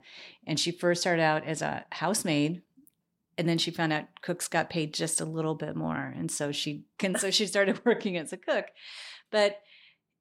and she first started out as a housemaid and then she found out cooks got paid just a little bit more and so she can so she started working as a cook but